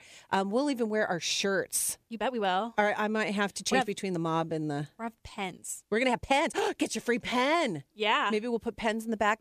Um, we'll even wear our shirts. You bet we will. All right, I might have to change have, between the mob and the. We have pens. We're gonna have pens. Get your free pen. Yeah. Maybe we'll put pens in the